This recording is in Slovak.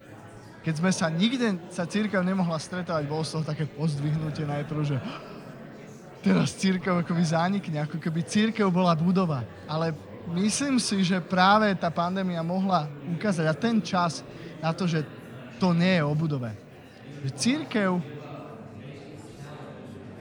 Keď sme sa nikde, sa církev nemohla stretávať, bolo z také pozdvihnutie najprv, že teraz církev ako by zanikne, ako keby církev bola budova. Ale myslím si, že práve tá pandémia mohla ukázať a ten čas na to, že to nie je o budove. Že, církev,